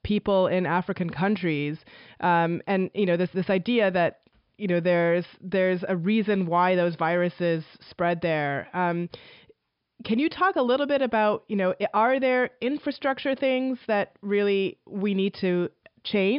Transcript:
people in African countries, um, and you know, this this idea that you know there's there's a reason why those viruses spread there. Um, can you talk a little bit about, you know, are there infrastructure things that really we need to